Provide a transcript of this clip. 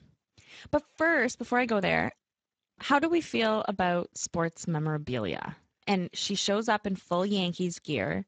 But first, before I go there, how do we feel about sports memorabilia? And she shows up in full Yankees gear,